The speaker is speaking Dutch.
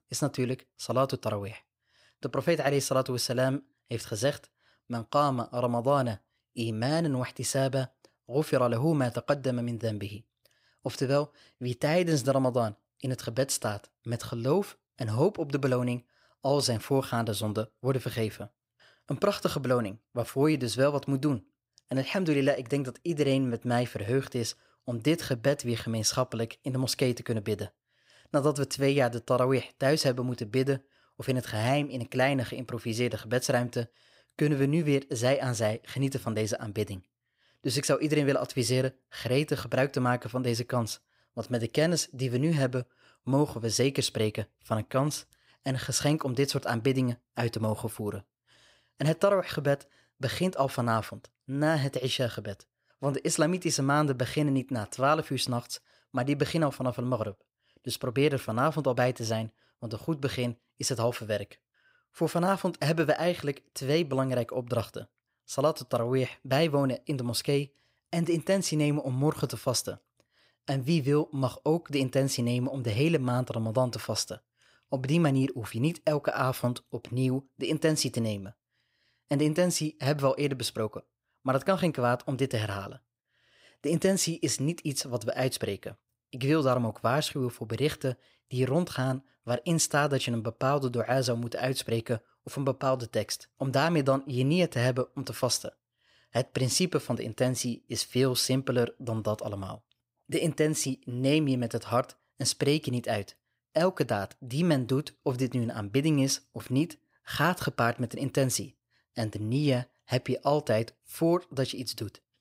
is natuurlijk Salat tarawih De profeet a.s.w. heeft gezegd Oftewel, wie tijdens de ramadan in het gebed staat met geloof en hoop op de beloning, al zijn voorgaande zonden worden vergeven. Een prachtige beloning waarvoor je dus wel wat moet doen. En alhamdulillah, ik denk dat iedereen met mij verheugd is om dit gebed weer gemeenschappelijk in de moskee te kunnen bidden. Nadat we twee jaar de Tarawih thuis hebben moeten bidden, of in het geheim in een kleine geïmproviseerde gebedsruimte, kunnen we nu weer zij aan zij genieten van deze aanbidding. Dus ik zou iedereen willen adviseren grete gebruik te maken van deze kans, want met de kennis die we nu hebben, mogen we zeker spreken van een kans en een geschenk om dit soort aanbiddingen uit te mogen voeren. En het Tarawih-gebed begint al vanavond, na het Isha-gebed. Want de islamitische maanden beginnen niet na 12 uur s nachts, maar die beginnen al vanaf een Maghreb. Dus probeer er vanavond al bij te zijn, want een goed begin is het halve werk. Voor vanavond hebben we eigenlijk twee belangrijke opdrachten: Salat al-Tarawih bijwonen in de moskee en de intentie nemen om morgen te vasten. En wie wil, mag ook de intentie nemen om de hele maand Ramadan te vasten. Op die manier hoef je niet elke avond opnieuw de intentie te nemen. En de intentie hebben we al eerder besproken, maar het kan geen kwaad om dit te herhalen. De intentie is niet iets wat we uitspreken. Ik wil daarom ook waarschuwen voor berichten die rondgaan waarin staat dat je een bepaalde dua zou moeten uitspreken of een bepaalde tekst, om daarmee dan je niette te hebben om te vasten. Het principe van de intentie is veel simpeler dan dat allemaal. De intentie neem je met het hart en spreek je niet uit. Elke daad die men doet, of dit nu een aanbidding is of niet, gaat gepaard met een intentie en de niette heb je altijd voordat je iets doet.